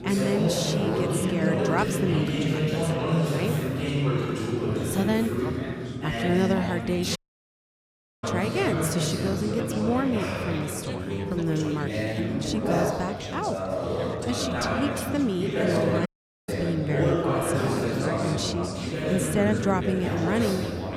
and then she gets scared drops the meat and runs right so then after another hard day she to try again so she goes and gets more meat from the store from the market and then she goes back out and she takes the meat and the lion is being very aggressive at her and she instead of dropping it and running